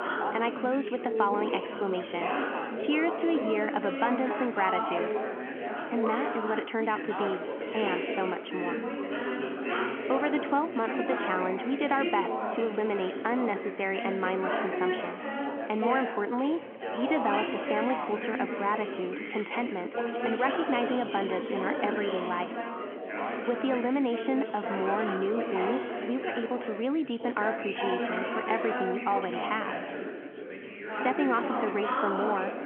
and I closed with the following exclamation Cheers to a year of abundance and gratitude. And that is what it turned out to be, and so much more. Over the 12 months of the challenge, we did our best to eliminate unnecessary and mindless consumption. And more importantly, we developed a family culture of gratitude, contentment, and recognizing abundance in our everyday life. With the elimination of more new things, we were able to really deepen our appreciation for everything we already had. Stepping off of the race for more,